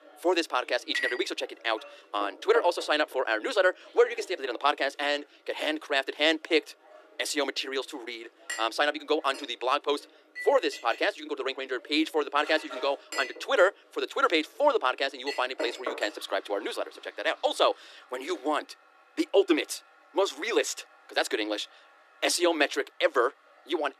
for this podcast each and every week. So, check it out on Twitter. Also, sign up for our newsletter where you can stay up to date on the podcast and get handcrafted, handpicked SEO materials to read. Um, sign up, you can go onto the blog post. For this podcast, you can go to the Rank Ranger page for the podcast. You can go onto Twitter for the Twitter page for the podcast, and you will find a place where you can subscribe to our newsletter. So check that out. Also, when you want the ultimate, most realist, because that's good English, SEO metric ever, you want